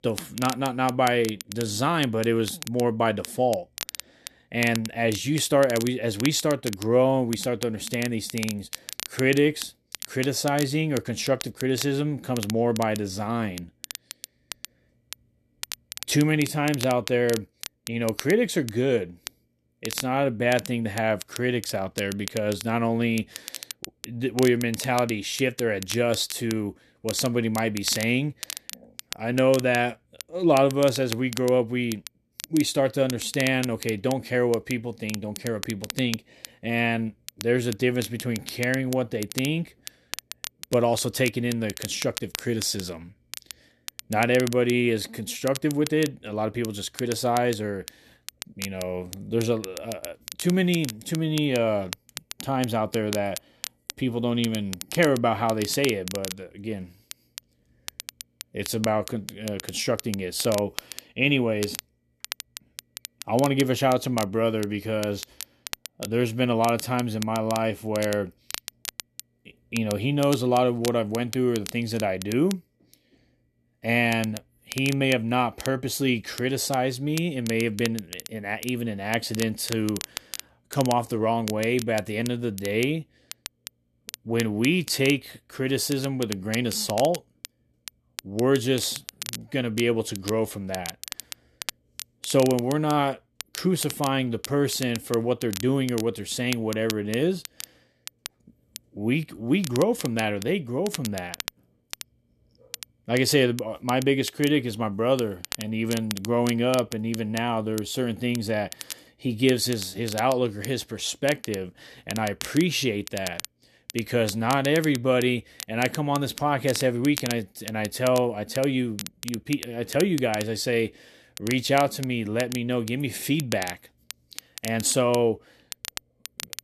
def- not, not, not by design, but it was more by default. And as you start, as we, as we start to grow, and we start to understand these things, critics, criticizing or constructive criticism comes more by design. Too many times out there, you know critics are good. It's not a bad thing to have critics out there because not only will your mentality shift or adjust to what somebody might be saying. I know that a lot of us as we grow up we we start to understand okay don't care what people think, don't care what people think and there's a difference between caring what they think but also taking in the constructive criticism not everybody is constructive with it a lot of people just criticize or you know there's a, a too many too many uh, times out there that people don't even care about how they say it but again it's about con- uh, constructing it so anyways i want to give a shout out to my brother because there's been a lot of times in my life where you know he knows a lot of what i've went through or the things that i do and he may have not purposely criticized me. It may have been an, an, even an accident to come off the wrong way. But at the end of the day, when we take criticism with a grain of salt, we're just gonna be able to grow from that. So when we're not crucifying the person for what they're doing or what they're saying, whatever it is, we we grow from that, or they grow from that. Like I say my biggest critic is my brother, and even growing up, and even now, there's certain things that he gives his, his outlook or his perspective, and I appreciate that because not everybody. And I come on this podcast every week, and I and I tell I tell you you I tell you guys I say, reach out to me, let me know, give me feedback, and so